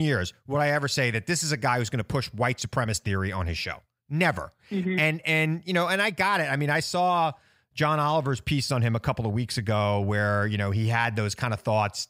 years would i ever say that this is a guy who's going to push white supremacist theory on his show never mm-hmm. and and you know and i got it i mean i saw john oliver's piece on him a couple of weeks ago where you know he had those kind of thoughts